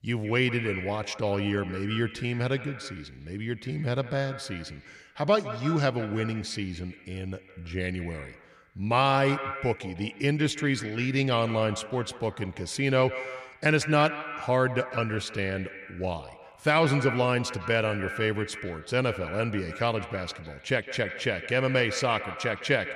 You've waited and watched all year. Maybe your team had a good season. Maybe your team had a bad season. How about you have a winning season in January? My bookie, the industry's leading online sports book and casino, and it's not. Hard to understand why. Thousands of lines to bet on your favorite sports NFL, NBA, college basketball, check, check, check, MMA, soccer, check, check.